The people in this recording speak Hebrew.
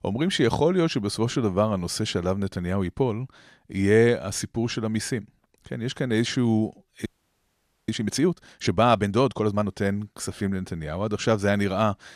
אומרים שיכול להיות שבסופו של דבר הנושא שעליו נתניהו ייפול, יהיה הסיפור של המיסים. כן, יש כאן איזשהו... איזושהי מציאות שבה הבן דוד כל הזמן נותן כספים לנתניהו. עד עכשיו זה היה נראה